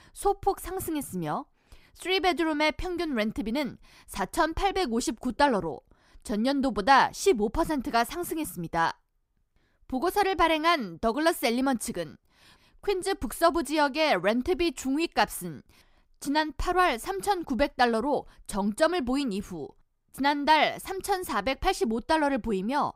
소폭 상승했으며 3베드룸의 평균 렌트비는 4,859달러로 전년도보다 15%가 상승했습니다. 보고서를 발행한 더글러스 엘리먼 측은 퀸즈 북서부 지역의 렌트비 중위값은 지난 8월 3,900달러로 정점을 보인 이후 지난달 3,485달러를 보이며